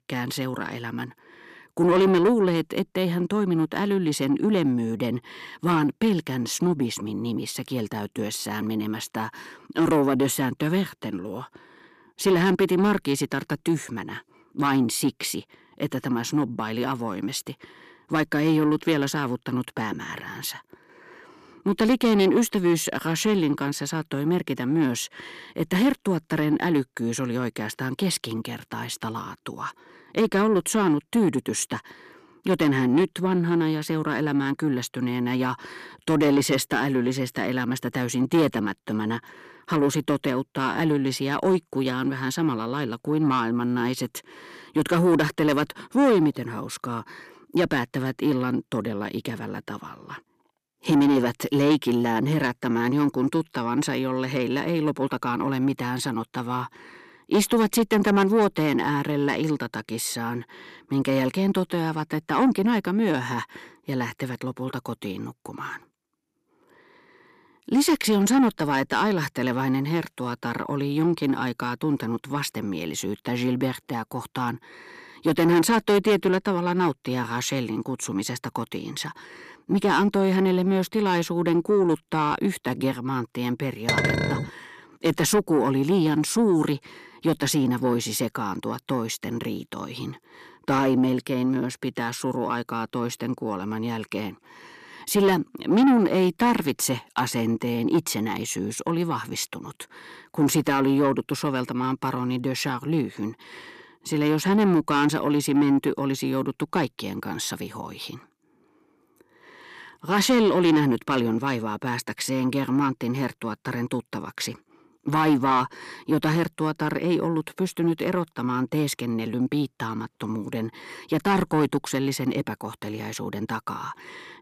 seuraelämän. Kun olimme luulleet, ettei hän toiminut älyllisen ylemmyyden, vaan pelkän snobismin nimissä kieltäytyessään menemästä Rova de luo sillä hän piti markiisitarta tyhmänä, vain siksi, että tämä snobbaili avoimesti, vaikka ei ollut vielä saavuttanut päämääräänsä. Mutta likeinen ystävyys Rachelin kanssa saattoi merkitä myös, että herttuattaren älykkyys oli oikeastaan keskinkertaista laatua, eikä ollut saanut tyydytystä, joten hän nyt vanhana ja seuraelämään kyllästyneenä ja todellisesta älyllisestä elämästä täysin tietämättömänä halusi toteuttaa älyllisiä oikkujaan vähän samalla lailla kuin maailman naiset, jotka huudahtelevat voi miten hauskaa ja päättävät illan todella ikävällä tavalla. He menevät leikillään herättämään jonkun tuttavansa, jolle heillä ei lopultakaan ole mitään sanottavaa. Istuvat sitten tämän vuoteen äärellä iltatakissaan, minkä jälkeen toteavat, että onkin aika myöhä ja lähtevät lopulta kotiin nukkumaan. Lisäksi on sanottava, että ailahtelevainen Hertuatar oli jonkin aikaa tuntenut vastenmielisyyttä Gilberttä kohtaan, joten hän saattoi tietyllä tavalla nauttia Rachelin kutsumisesta kotiinsa, mikä antoi hänelle myös tilaisuuden kuuluttaa yhtä germaanttien periaatetta, että suku oli liian suuri, jotta siinä voisi sekaantua toisten riitoihin, tai melkein myös pitää suruaikaa toisten kuoleman jälkeen sillä minun ei tarvitse asenteen itsenäisyys oli vahvistunut kun sitä oli jouduttu soveltamaan paroni de charlueun sillä jos hänen mukaansa olisi menty olisi jouduttu kaikkien kanssa vihoihin rachel oli nähnyt paljon vaivaa päästäkseen germantin herttuattaren tuttavaksi vaivaa, jota Herttuatar ei ollut pystynyt erottamaan teeskennellyn piittaamattomuuden ja tarkoituksellisen epäkohteliaisuuden takaa.